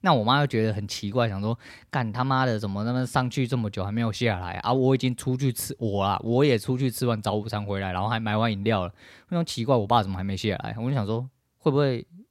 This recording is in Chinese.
那我妈又觉得很奇怪，想说，干他妈的，怎么他妈上去这么久还没有下来啊？我已经出去吃我了，我也出去吃完早午餐回来，然后还买完饮料了，非常奇怪，我爸怎么还没下来？我就想说，会不会？